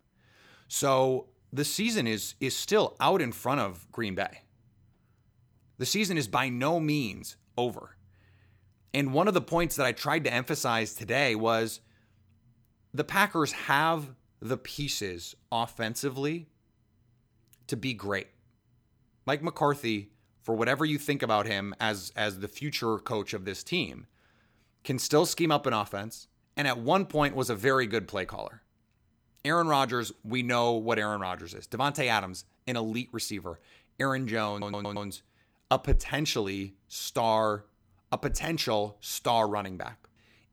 so the season is is still out in front of green bay the season is by no means over and one of the points that i tried to emphasize today was the packers have the pieces offensively to be great. Mike McCarthy, for whatever you think about him as as the future coach of this team, can still scheme up an offense and at one point was a very good play caller. Aaron Rodgers, we know what Aaron Rodgers is. DeVante Adams, an elite receiver. Aaron Jones, a potentially star, a potential star running back.